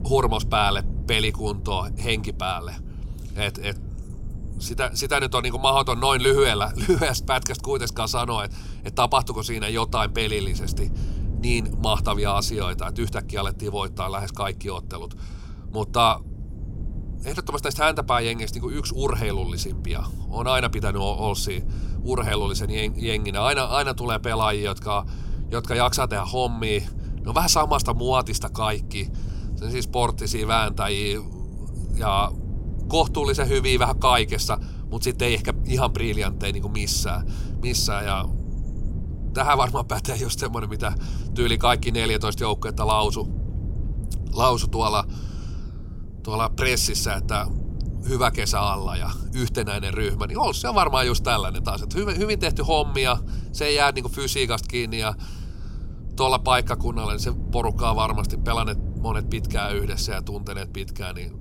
hurmos päälle, pelikuntoa, henki päälle. Et, et sitä, sitä nyt on niin mahdoton noin lyhyellä lyhyestä pätkästä kuitenkaan sanoa, että, että tapahtuiko siinä jotain pelillisesti niin mahtavia asioita, että yhtäkkiä alettiin voittaa lähes kaikki ottelut. Mutta ehdottomasti näistä häntäpääjengistä niin yksi urheilullisimpia. On aina pitänyt olla urheilullisen jenginä. Aina, aina, tulee pelaajia, jotka, jotka jaksaa tehdä hommia. Ne on vähän samasta muotista kaikki. Sen siis sporttisia vääntäjiä ja kohtuullisen hyviä vähän kaikessa, mutta sitten ei ehkä ihan briljanteja niin missään. missään. Ja tähän varmaan pätee jos sellainen, mitä tyyli kaikki 14 joukkuetta lausu, lausu tuolla, tuolla pressissä, että hyvä kesä alla ja yhtenäinen ryhmä, niin se on varmaan just tällainen taas, että hyvin tehty hommia, se ei jää niin kuin fysiikasta kiinni ja tuolla paikkakunnalla, niin se porukka on varmasti pelannut monet pitkään yhdessä ja tunteneet pitkään, niin